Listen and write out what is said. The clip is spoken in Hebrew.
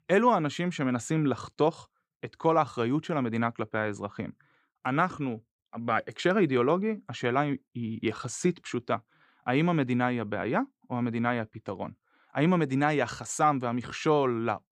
אלו האנשים שמנסים לחתוך את כל האחריות של המדינה כלפי האזרחים. אנחנו, בהקשר האידיאולוגי, השאלה היא יחסית פשוטה, האם המדינה היא הבעיה, או המדינה היא הפתרון? האם המדינה היא החסם והמכשול